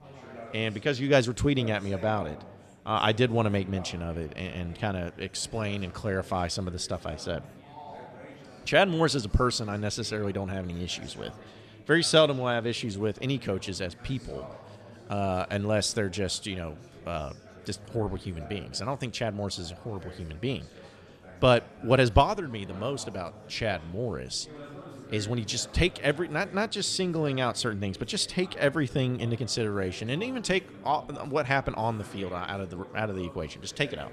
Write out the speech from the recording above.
and because you guys were tweeting at me about it uh, i did want to make mention of it and, and kind of explain and clarify some of the stuff i said chad morris is a person i necessarily don't have any issues with very seldom will i have issues with any coaches as people uh, unless they're just you know uh, just horrible human beings i don't think chad morris is a horrible human being but what has bothered me the most about chad morris is when you just take every not, not just singling out certain things, but just take everything into consideration, and even take all what happened on the field out of the out of the equation. Just take it